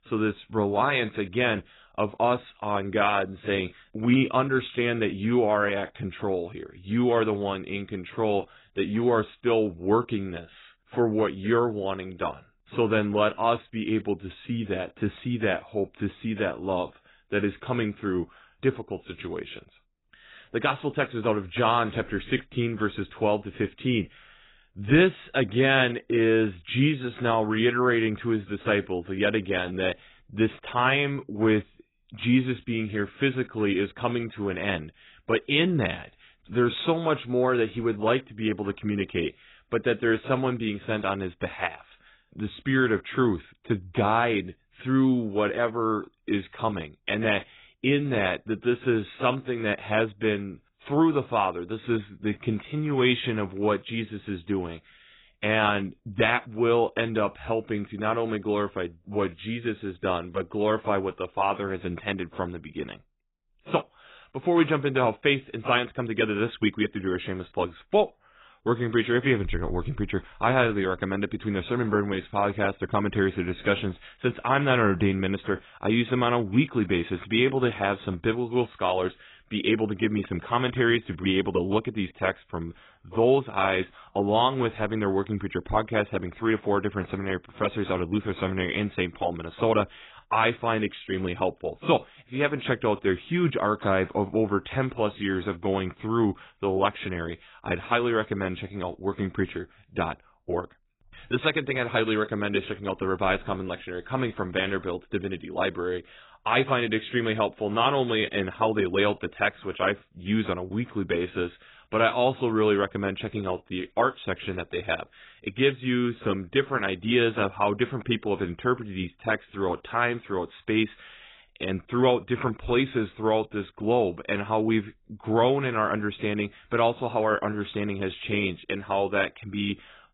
So this reliance again of us on God and saying, we understand that you are at control here. You are the one in control, that you are still working this for what you're wanting done. So then let us be able to see that, to see that hope, to see that love that is coming through difficult situations. The gospel text is out of John chapter 16, verses 12 to 15. This again is Jesus now reiterating to his disciples yet again that this time with Jesus being here physically is coming to an end. But in that, there's so much more that he would like to be able to communicate, but that there is someone being sent on his behalf. The spirit of truth to guide through whatever is coming, and that in that that this is something that has been through the Father. This is the continuation of what Jesus is doing, and that will end up helping to not only glorify what Jesus has done, but glorify what the Father has intended from the beginning. So, before we jump into how faith and science come together this week, we have to do a shameless plugs. Full. Working Preacher. If you haven't checked out Working Preacher, I highly recommend it. Between their sermon burnway's podcast, their commentaries, their discussions, since I'm not an ordained minister, I use them on a weekly basis to be able to have some biblical scholars be able to give me some commentaries to be able to look at these texts from those eyes. Along with having their Working Preacher podcast, having three to four different seminary professors out of Luther Seminary in Saint Paul, Minnesota, I find extremely helpful. So, if you haven't checked out their huge archive of over ten plus years of going through the lectionary, I'd highly recommend. Checking out workingpreacher.org. The second thing I'd highly recommend is checking out the Revised Common Lectionary coming from Vanderbilt's Divinity Library. I find it extremely helpful not only in how they lay out the text, which I use on a weekly basis, but I also really recommend checking out the art section that they have. It gives you some different ideas of how different people have interpreted these texts throughout time, throughout space. And throughout different places throughout this globe, and how we've grown in our understanding, but also how our understanding has changed, and how that can be